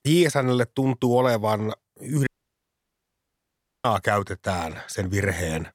JSNlle tuntuu olevan yhden sanaa käytetään sen virheen